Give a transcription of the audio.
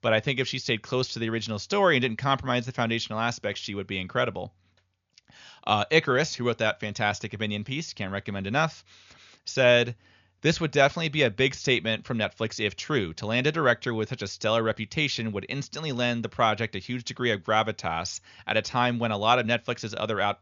but i think if she stayed close to the original story and didn't compromise the foundational aspects she would be incredible uh, icarus who wrote that fantastic opinion piece can't recommend enough said this would definitely be a big statement from Netflix if true. To land a director with such a stellar reputation would instantly lend the project a huge degree of gravitas at a time when a lot of Netflix's other